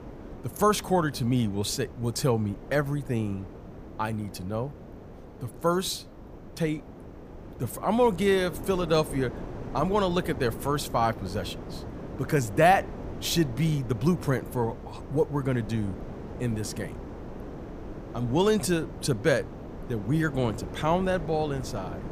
the first quarter to me will, say, will tell me everything i need to know the first tape i'm going to give philadelphia i'm going to look at their first five possessions because that should be the blueprint for what we're going to do in this game i'm willing to, to bet that we are going to pound that ball inside